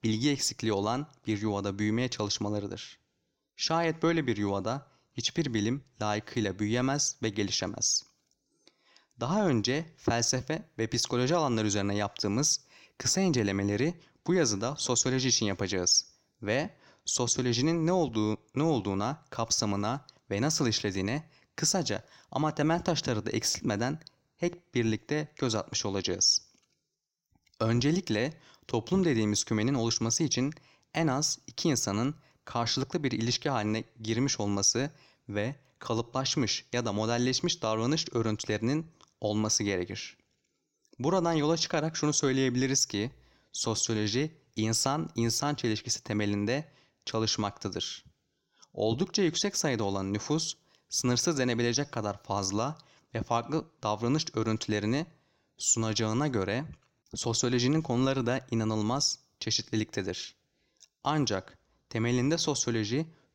eksikliği olan bir yuvada büyümeye çalışmalarıdır. Şayet böyle bir yuvada hiçbir bilim layıkıyla büyüyemez ve gelişemez. Daha önce felsefe ve psikoloji alanları üzerine yaptığımız kısa incelemeleri bu yazıda sosyoloji için yapacağız ve sosyolojinin ne olduğu, ne olduğuna, kapsamına ve nasıl işlediğine kısaca ama temel taşları da eksiltmeden hep birlikte göz atmış olacağız. Öncelikle toplum dediğimiz kümenin oluşması için en az iki insanın karşılıklı bir ilişki haline girmiş olması ve kalıplaşmış ya da modelleşmiş davranış örüntülerinin olması gerekir. Buradan yola çıkarak şunu söyleyebiliriz ki sosyoloji insan insan çelişkisi temelinde çalışmaktadır. Oldukça yüksek sayıda olan nüfus sınırsız denebilecek kadar fazla ve farklı davranış örüntülerini sunacağına göre sosyolojinin konuları da inanılmaz çeşitliliktedir. Ancak temelinde sosyoloji